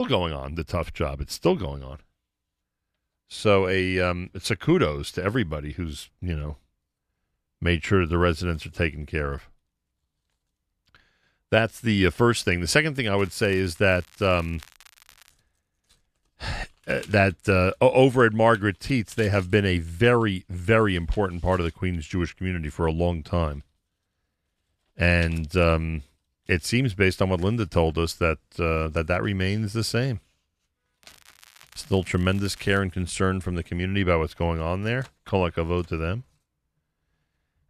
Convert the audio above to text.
going on. The tough job, it's still going on. So a um, it's a kudos to everybody who's you know made sure the residents are taken care of. That's the first thing. The second thing I would say is that um, that uh, over at Margaret Teats, they have been a very, very important part of the Queen's Jewish community for a long time. And um, it seems, based on what Linda told us, that, uh, that that remains the same. Still tremendous care and concern from the community about what's going on there. Call like a vote to them.